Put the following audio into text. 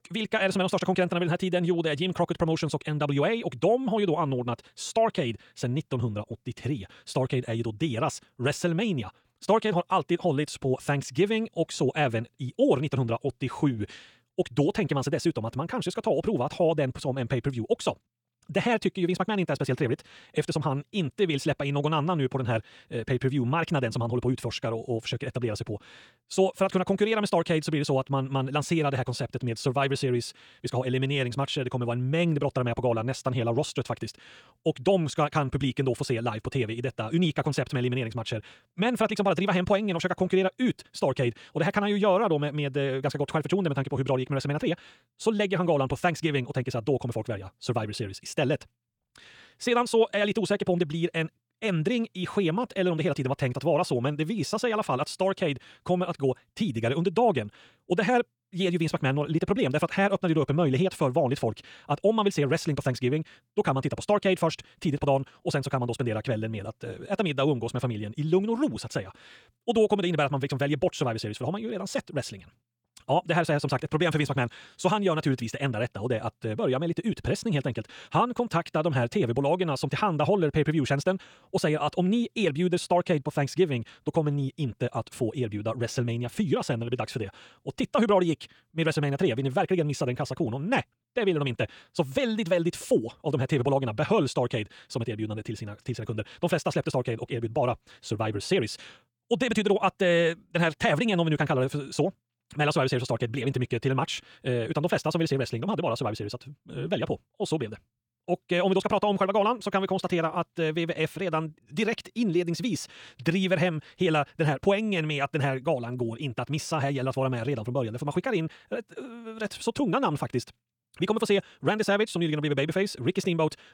vilka är det som är de största konkurrenterna vid den här tiden? Jo, det är Jim Crockett Promotions och NWA och de har ju då anordnat Starcade sedan 1983. Starcade är ju då deras Wrestlemania. Starcade har alltid hållits på Thanksgiving och så även i år, 1987. Och då tänker man sig dessutom att man kanske ska ta och prova att ha den som en Pay-per-view också. Det här tycker ju Vince McMahon inte är speciellt trevligt eftersom han inte vill släppa in någon annan nu på den här Pay-per-view-marknaden som han håller på att utforskar och, och försöker etablera sig på. Så för att kunna konkurrera med Starcade så blir det så att man, man lanserar det här konceptet med Survivor Series vi ska ha elimineringsmatcher, det kommer vara en mängd brottare med på galan, nästan hela Rostret faktiskt. Och de ska, kan publiken då få se live på tv i detta unika koncept med elimineringsmatcher. Men för att liksom bara driva hem poängen och försöka konkurrera ut Starcade, och det här kan han ju göra då med, med ganska gott självförtroende med tanke på hur bra det gick med WrestleMania 3 så lägger han galan på Thanksgiving och tänker sig att då kommer folk välja Survivor Series istället. Sedan så är jag lite osäker på om det blir en ändring i schemat eller om det hela tiden var tänkt att vara så, men det visar sig i alla fall att Starcade kommer att gå tidigare under dagen. Och det här ger ju Vince MacManor lite problem därför att här öppnar det ju då upp en möjlighet för vanligt folk att om man vill se wrestling på Thanksgiving då kan man titta på Starcade först tidigt på dagen och sen så kan man då spendera kvällen med att äta middag och umgås med familjen i lugn och ro så att säga. Och då kommer det innebära att man liksom väljer bort survivor series för då har man ju redan sett wrestlingen. Ja, det här är som sagt ett problem för Vince McMahon. Så han gör naturligtvis det enda rätta och det är att börja med lite utpressning helt enkelt. Han kontaktar de här tv-bolagen som tillhandahåller per view tjänsten och säger att om ni erbjuder Starcade på Thanksgiving då kommer ni inte att få erbjuda WrestleMania 4 sen när det blir dags för det. Och titta hur bra det gick! med Resurmania 3, vill ni verkligen missa den kassakon och nej, det ville de inte. Så väldigt, väldigt få av de här tv-bolagen behöll Starcade som ett erbjudande till sina, till sina kunder. De flesta släppte Starcade och erbjöd bara survivor series. Och det betyder då att eh, den här tävlingen, om vi nu kan kalla det för så, mellan Survivor Series och Starcade blev inte mycket till en match. Utan de flesta som ville se wrestling, de hade bara Survivor Series att välja på. Och så blev det. Och om vi då ska prata om själva galan så kan vi konstatera att WWF redan direkt inledningsvis driver hem hela den här poängen med att den här galan går inte att missa. Här gäller att vara med redan från början, därför att man skickar in rätt, rätt så tunga namn faktiskt. Vi kommer få se Randy Savage, som nyligen har blivit Babyface, Ricky Steamboat